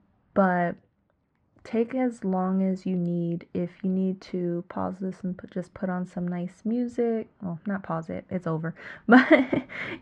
but take as long as you need if you need to pause this and put, just put on some nice music well not pause it it's over but